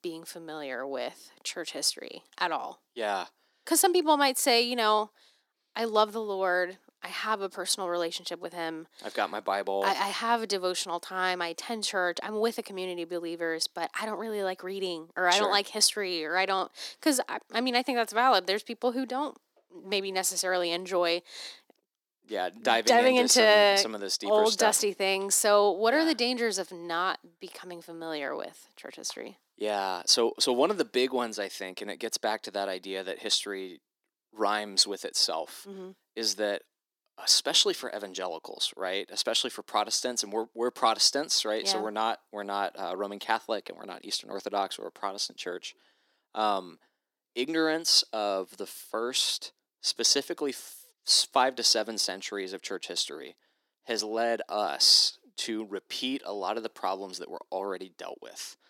being familiar with church history at all? Yeah. Because some people might say, you know, I love the Lord. I have a personal relationship with him. I've got my Bible. I, I have a devotional time. I attend church. I'm with a community of believers, but I don't really like reading, or I sure. don't like history, or I don't because I, I mean I think that's valid. There's people who don't maybe necessarily enjoy. Yeah, diving, diving into, into, some, into some of this deeper, old, stuff. dusty things. So, what yeah. are the dangers of not becoming familiar with church history? Yeah. So, so one of the big ones I think, and it gets back to that idea that history rhymes with itself, mm-hmm. is that. Especially for evangelicals, right? Especially for Protestants, and we're, we're Protestants, right? Yeah. So we're not, we're not uh, Roman Catholic and we're not Eastern Orthodox. We're or a Protestant church. Um, ignorance of the first, specifically f- five to seven centuries of church history, has led us to repeat a lot of the problems that were already dealt with.